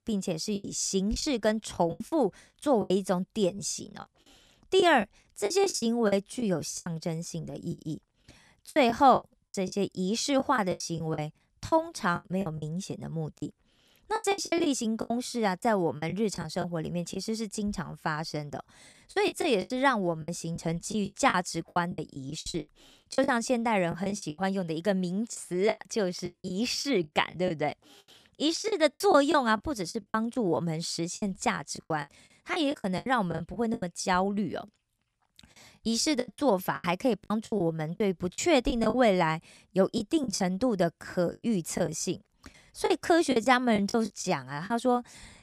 并且是以形式跟重复作为一种典型哦。第二，这些行为具有象征性的意义。最后，这些仪式化的行为通常没有明显的目的。那这些例行公事啊，在我们日常生活里面其实是经常发生的、哦，所以这也是让我们形成基于价值观的仪式。就像现代人很喜欢用的一个名词啊，就是仪式感，对不对？仪式的作用啊，不只是帮助我们实现价值观，它也可能让我们不会那么焦虑哦。仪式的做法还可以帮助我们对不确定的未来有一定程度的可预测性。所以科学家们就讲啊，他说